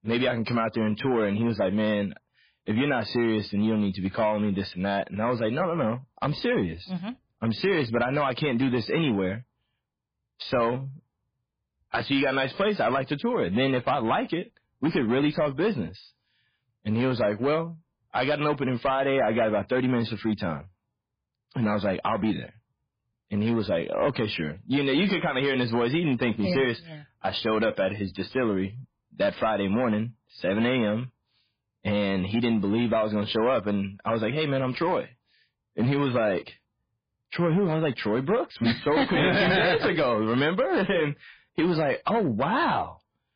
Maybe I can come out there and tour." And he was like, "Man." If you're not serious, then you don't need to be calling me this and that. And I was like, no, no, no, I'm serious. Mm-hmm. I'm serious, but I know I can't do this anywhere. So I see you got a nice place. I'd like to tour it. Then if I like it, we could really talk business. And he was like, well, I got an opening Friday. I got about 30 minutes of free time. And I was like, I'll be there. And he was like, okay, sure. You know, you could kind of hear in his voice, he didn't think me yeah, serious. Yeah. I showed up at his distillery that Friday morning, 7 a.m. And he didn't believe I was gonna show up and I was like, Hey man, I'm Troy. And he was like, Troy who? I was like, Troy Brooks, we so him two days ago, remember? And he was like, Oh wow.